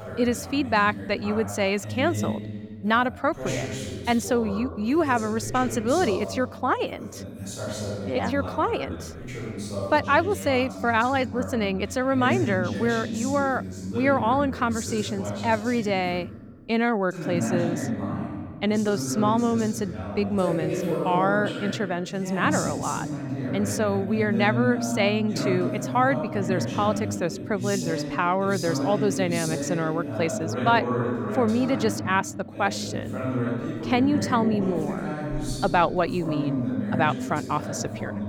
It is feedback that you would say is canceled, not appropriate. And so you you have a responsibility. It's your client. Yeah. It's your client. But I will say for allies listening, it's a reminder where you are, we are all in conversations every day in our workplaces. And in those small moments and big moments, our interventions matter a lot. And so we are never saying to, it's hard because there's politics, there's privilege, there's power, there's all those dynamics in our workplaces. But for me to just ask the question can you tell me more about what you mean about front office